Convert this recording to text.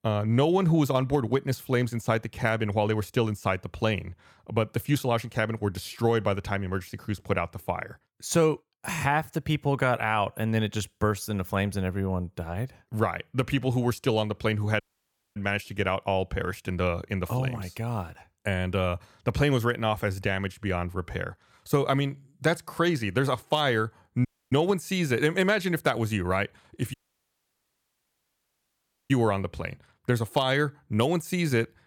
no one who was on board witnessed flames inside the cabin while they were still inside the plane, but the fuselage and cabin were destroyed by the time emergency crews put out the fire. So half the people got out and then it just burst into flames and everyone died? Right. The people who were still on the plane who had managed to get out all perished in the in the flames. Oh my god. And uh the plane was written off as damaged beyond repair. So I mean, that's crazy. There's a fire, no one sees it. I- imagine if that was you, right? If you were on the plane. There's a fire, no one sees it.